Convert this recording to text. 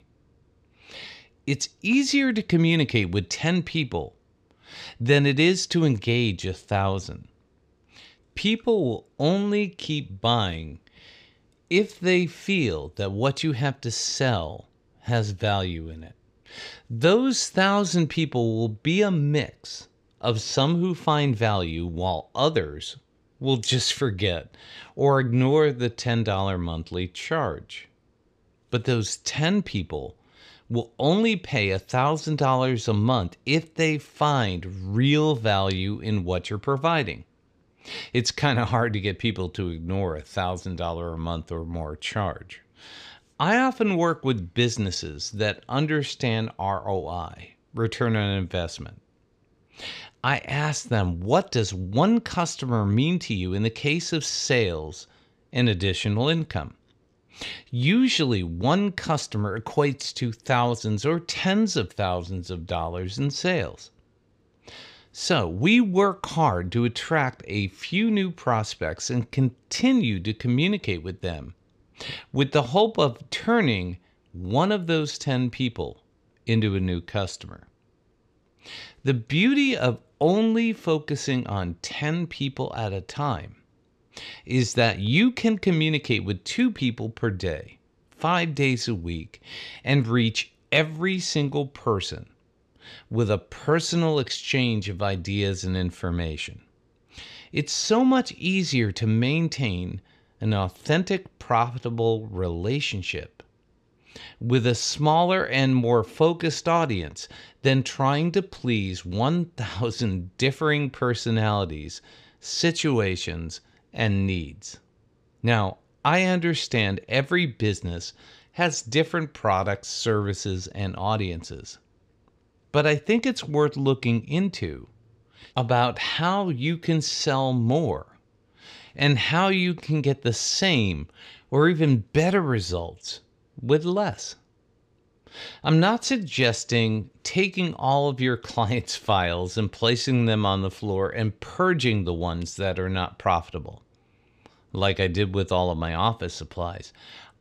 it's easier to communicate with 10 people than it is to engage a thousand People will only keep buying if they feel that what you have to sell has value in it. Those thousand people will be a mix of some who find value while others will just forget or ignore the $10 monthly charge. But those 10 people will only pay $1,000 a month if they find real value in what you're providing. It's kind of hard to get people to ignore a $1,000 a month or more charge. I often work with businesses that understand ROI, return on investment. I ask them, what does one customer mean to you in the case of sales and additional income? Usually, one customer equates to thousands or tens of thousands of dollars in sales. So, we work hard to attract a few new prospects and continue to communicate with them with the hope of turning one of those 10 people into a new customer. The beauty of only focusing on 10 people at a time is that you can communicate with two people per day, five days a week, and reach every single person. With a personal exchange of ideas and information. It's so much easier to maintain an authentic, profitable relationship with a smaller and more focused audience than trying to please 1,000 differing personalities, situations, and needs. Now, I understand every business has different products, services, and audiences but i think it's worth looking into about how you can sell more and how you can get the same or even better results with less i'm not suggesting taking all of your clients files and placing them on the floor and purging the ones that are not profitable like i did with all of my office supplies